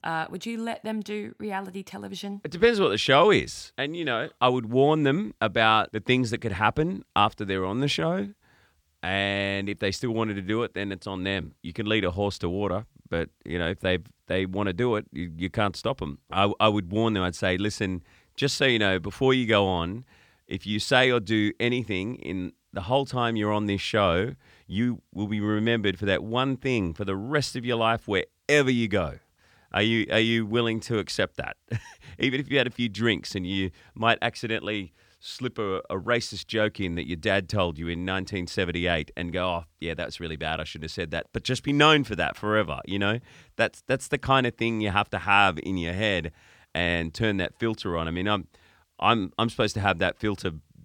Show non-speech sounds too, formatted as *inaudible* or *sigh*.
would you let them do reality television? It depends what the show is, and you know I would warn them about the things that could happen after they're on the show and if they still wanted to do it then it's on them you can lead a horse to water but you know if they want to do it you, you can't stop them I, I would warn them i'd say listen just so you know before you go on if you say or do anything in the whole time you're on this show you will be remembered for that one thing for the rest of your life wherever you go are you, are you willing to accept that *laughs* even if you had a few drinks and you might accidentally slip a, a racist joke in that your dad told you in 1978 and go off oh, yeah that's really bad i shouldn't have said that but just be known for that forever you know that's that's the kind of thing you have to have in your head and turn that filter on i mean i'm i'm i'm supposed to have that filter